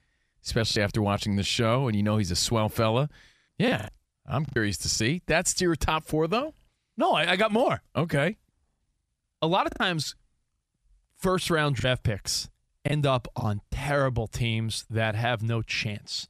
especially after watching the show, and you know he's a swell fella. Yeah, I'm curious to see. That's your top four, though? No, I, I got more. Okay. A lot of times, first round draft picks end up on terrible teams that have no chance.